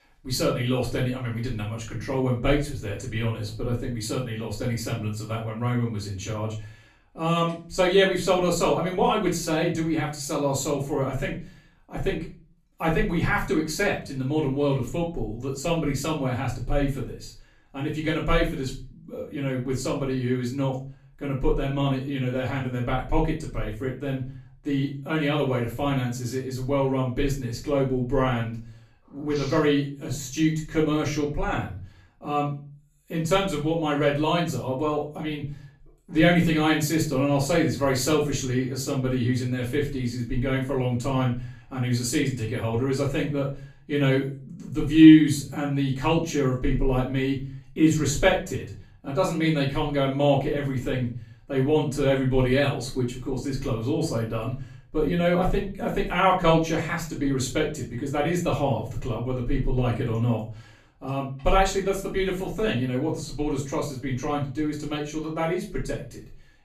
we certainly lost any. I mean, we didn't have much control when Bates was there, to be honest. But I think we certainly lost any semblance of that when Roman was in charge. Um, so yeah, we've sold our soul. I mean, what I would say: do we have to sell our soul for it? I think, I think, I think we have to accept in the modern world of football that somebody somewhere has to pay for this. And if you're going to pay for this you know with somebody who is not going to put their money you know their hand in their back pocket to pay for it, then the only other way to finance is it is a well run business global brand with a very astute commercial plan um, in terms of what my red lines are, well, I mean, the only thing I insist on, and I'll say this very selfishly as somebody who's in their fifties who's been going for a long time and who's a season ticket holder is I think that you know the views and the culture of people like me is respected that doesn't mean they can't go and market everything they want to everybody else which of course this club has also done but you know I think I think our culture has to be respected because that is the heart of the club whether people like it or not um, but actually that's the beautiful thing you know what the supporters trust has been trying to do is to make sure that that is protected